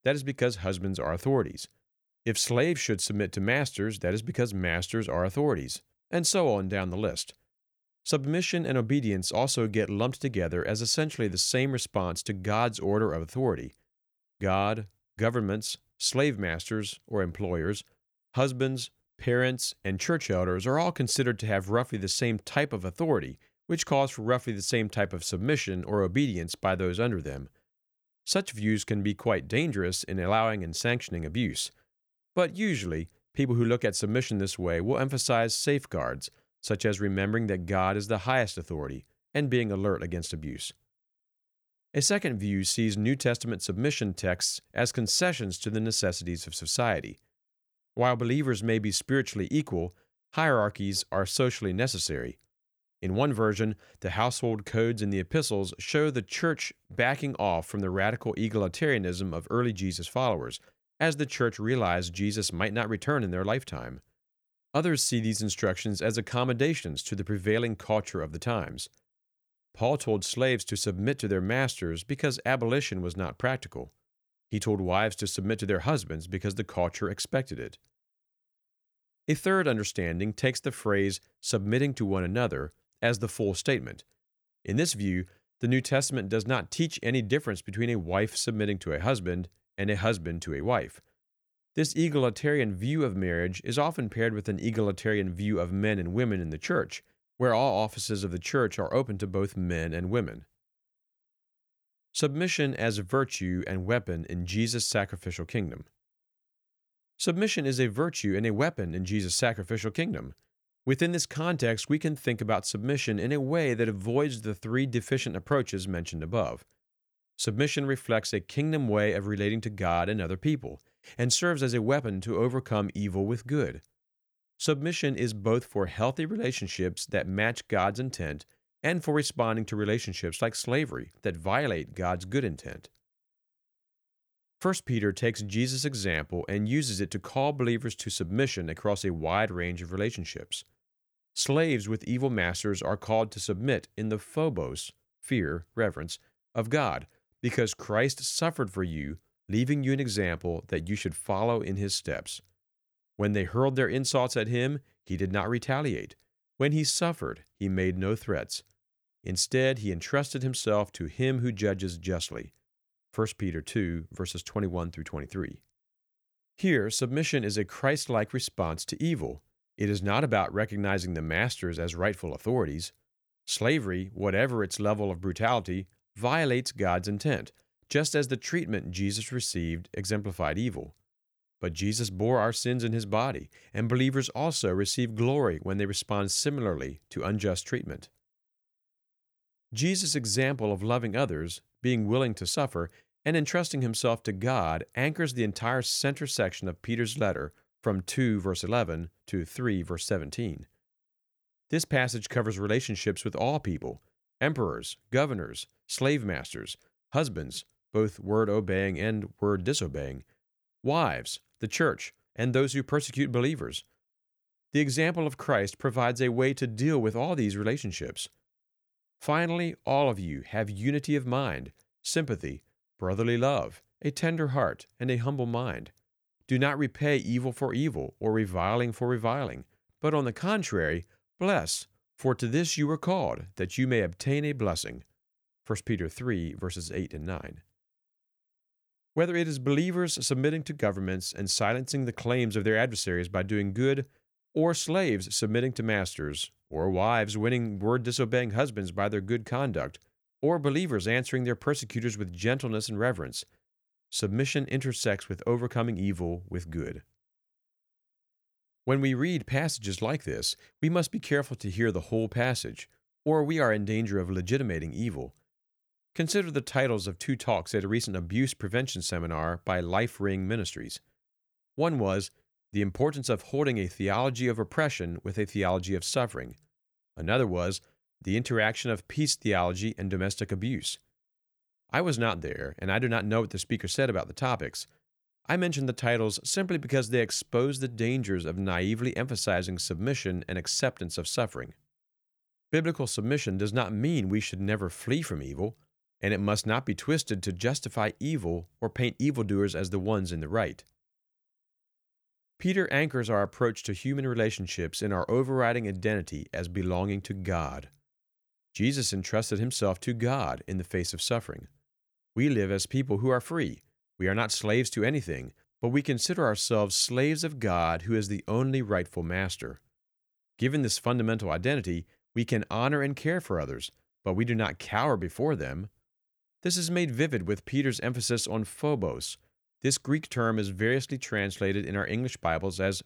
that is because husbands are authorities. If slaves should submit to masters, that is because masters are authorities, and so on down the list. Submission and obedience also get lumped together as essentially the same response to God's order of authority. God, governments, slave masters or employers, husbands, parents, and church elders are all considered to have roughly the same type of authority, which calls for roughly the same type of submission or obedience by those under them. Such views can be quite dangerous in allowing and sanctioning abuse. But usually, people who look at submission this way will emphasize safeguards. Such as remembering that God is the highest authority and being alert against abuse. A second view sees New Testament submission texts as concessions to the necessities of society. While believers may be spiritually equal, hierarchies are socially necessary. In one version, the household codes in the epistles show the church backing off from the radical egalitarianism of early Jesus followers, as the church realized Jesus might not return in their lifetime. Others see these instructions as accommodations to the prevailing culture of the times. Paul told slaves to submit to their masters because abolition was not practical. He told wives to submit to their husbands because the culture expected it. A third understanding takes the phrase submitting to one another as the full statement. In this view, the New Testament does not teach any difference between a wife submitting to a husband and a husband to a wife. This egalitarian view of marriage is often paired with an egalitarian view of men and women in the church, where all offices of the church are open to both men and women. Submission as Virtue and Weapon in Jesus' Sacrificial Kingdom Submission is a virtue and a weapon in Jesus' sacrificial kingdom. Within this context, we can think about submission in a way that avoids the three deficient approaches mentioned above. Submission reflects a kingdom way of relating to God and other people and serves as a weapon to overcome evil with good submission is both for healthy relationships that match god's intent and for responding to relationships like slavery that violate god's good intent first peter takes jesus example and uses it to call believers to submission across a wide range of relationships slaves with evil masters are called to submit in the phobos fear reverence of god because christ suffered for you leaving you an example that you should follow in his steps. When they hurled their insults at him, he did not retaliate. When he suffered, he made no threats. Instead he entrusted himself to him who judges justly. 1 Peter 2 verses 21 through 23. Here, submission is a Christ like response to evil. It is not about recognizing the masters as rightful authorities. Slavery, whatever its level of brutality, violates God's intent just as the treatment jesus received exemplified evil but jesus bore our sins in his body and believers also receive glory when they respond similarly to unjust treatment jesus' example of loving others being willing to suffer and entrusting himself to god anchors the entire center section of peter's letter from two verse eleven to three verse seventeen this passage covers relationships with all people emperors governors slave masters husbands both word obeying and word disobeying, wives, the church, and those who persecute believers. The example of Christ provides a way to deal with all these relationships. Finally, all of you have unity of mind, sympathy, brotherly love, a tender heart, and a humble mind. Do not repay evil for evil, or reviling for reviling, but on the contrary, bless, for to this you were called, that you may obtain a blessing. First Peter 3 verses 8 and 9. Whether it is believers submitting to governments and silencing the claims of their adversaries by doing good, or slaves submitting to masters, or wives winning word disobeying husbands by their good conduct, or believers answering their persecutors with gentleness and reverence, submission intersects with overcoming evil with good. When we read passages like this, we must be careful to hear the whole passage, or we are in danger of legitimating evil consider the titles of two talks at a recent abuse prevention seminar by life ring ministries one was the importance of holding a theology of oppression with a theology of suffering another was the interaction of peace theology and domestic abuse i was not there and i do not know what the speaker said about the topics i mentioned the titles simply because they expose the dangers of naively emphasizing submission and acceptance of suffering biblical submission does not mean we should never flee from evil and it must not be twisted to justify evil or paint evildoers as the ones in the right. Peter anchors our approach to human relationships in our overriding identity as belonging to God. Jesus entrusted himself to God in the face of suffering. We live as people who are free. We are not slaves to anything, but we consider ourselves slaves of God, who is the only rightful master. Given this fundamental identity, we can honor and care for others, but we do not cower before them. This is made vivid with Peter's emphasis on phobos. This Greek term is variously translated in our English Bibles as